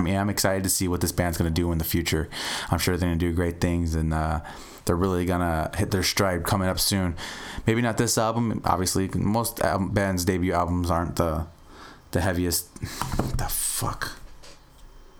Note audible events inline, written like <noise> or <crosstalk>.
mean, I'm excited to see what this band's gonna do in the future. I'm sure they're gonna do great things, and uh, they're really gonna hit their stripe coming up soon. Maybe not this album. Obviously, most album bands' debut albums aren't the the heaviest. <laughs> what the fuck